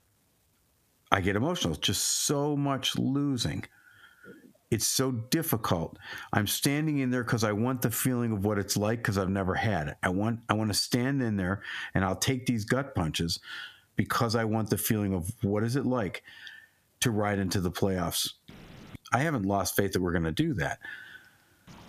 I get emotional. Just so much losing. It's so difficult. I'm standing in there cuz I want the feeling of what it's like cuz I've never had it. I want I want to stand in there and I'll take these gut punches because I want the feeling of what is it like to ride into the playoffs. I haven't lost faith that we're going to do that.